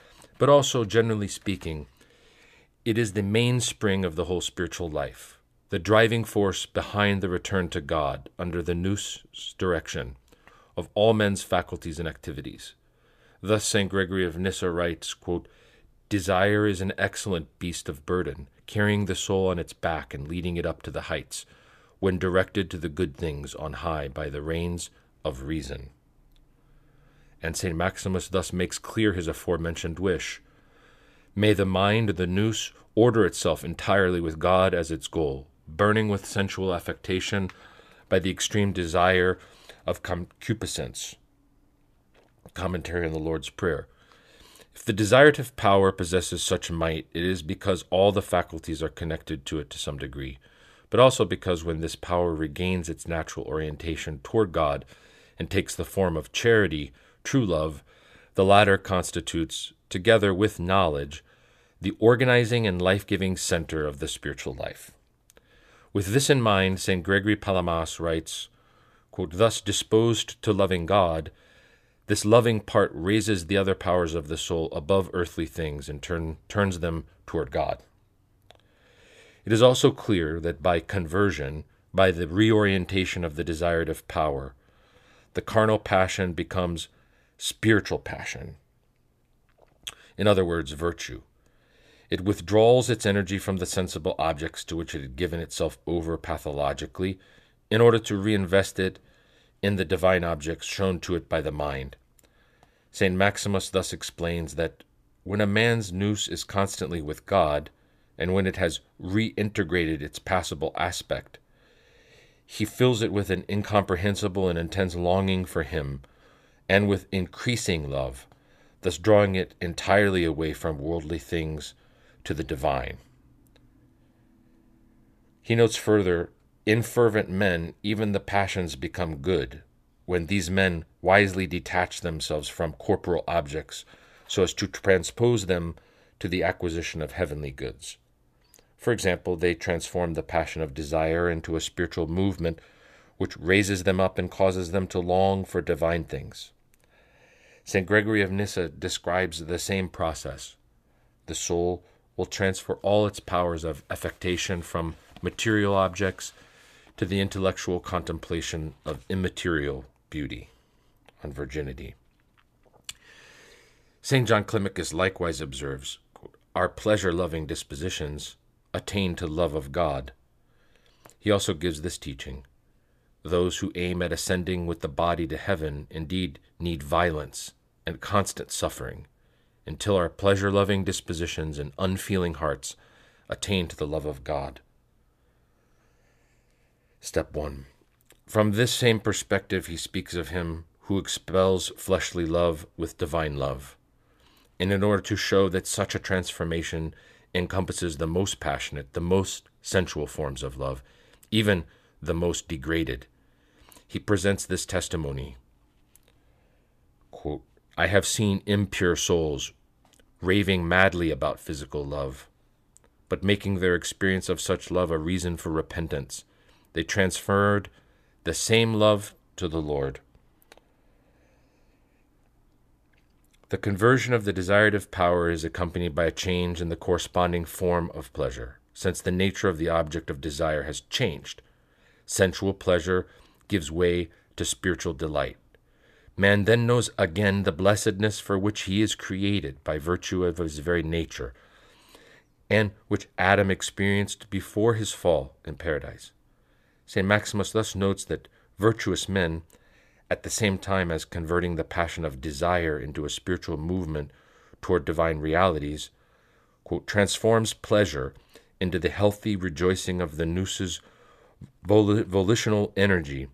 but also generally speaking it is the mainspring of the whole spiritual life the driving force behind the return to god under the nous direction of all men's faculties and activities. Thus Saint Gregory of Nyssa writes: Desire is an excellent beast of burden, carrying the soul on its back and leading it up to the heights, when directed to the good things on high by the reins of reason. And Saint Maximus thus makes clear his aforementioned wish: May the mind, the noose, order itself entirely with God as its goal, burning with sensual affectation, by the extreme desire of concupiscence commentary on the lord's prayer if the desirative power possesses such might it is because all the faculties are connected to it to some degree but also because when this power regains its natural orientation toward god and takes the form of charity true love the latter constitutes together with knowledge the organizing and life giving center of the spiritual life with this in mind saint gregory palamas writes quote, thus disposed to loving god this loving part raises the other powers of the soul above earthly things and turn, turns them toward god. it is also clear that by conversion, by the reorientation of the desired of power, the carnal passion becomes spiritual passion, in other words, virtue; it withdraws its energy from the sensible objects to which it had given itself over pathologically, in order to reinvest it in the divine objects shown to it by the mind. Saint Maximus thus explains that when a man's noose is constantly with God and when it has reintegrated its passable aspect, he fills it with an incomprehensible and intense longing for him, and with increasing love, thus drawing it entirely away from worldly things to the divine. He notes further in fervent men, even the passions become good when these men wisely detach themselves from corporal objects so as to transpose them to the acquisition of heavenly goods. For example, they transform the passion of desire into a spiritual movement which raises them up and causes them to long for divine things. St. Gregory of Nyssa describes the same process. The soul will transfer all its powers of affectation from material objects to the intellectual contemplation of immaterial beauty and virginity. St John Climacus likewise observes, "Our pleasure-loving dispositions attain to love of God." He also gives this teaching, "Those who aim at ascending with the body to heaven indeed need violence and constant suffering until our pleasure-loving dispositions and unfeeling hearts attain to the love of God." Step one. From this same perspective, he speaks of him who expels fleshly love with divine love. And in order to show that such a transformation encompasses the most passionate, the most sensual forms of love, even the most degraded, he presents this testimony quote, I have seen impure souls raving madly about physical love, but making their experience of such love a reason for repentance. They transferred the same love to the Lord. The conversion of the desired power is accompanied by a change in the corresponding form of pleasure, since the nature of the object of desire has changed. Sensual pleasure gives way to spiritual delight. Man then knows again the blessedness for which he is created by virtue of his very nature, and which Adam experienced before his fall in paradise. St. Maximus thus notes that virtuous men, at the same time as converting the passion of desire into a spiritual movement toward divine realities, quote, transforms pleasure into the healthy rejoicing of the noose's vol- volitional energy